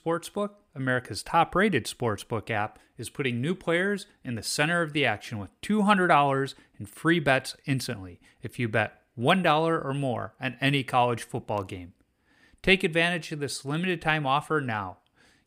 America's top rated sportsbook app is putting new players in the center of the action with $200 in free bets instantly if you bet $1 or more at any college football game. Take advantage of this limited time offer now.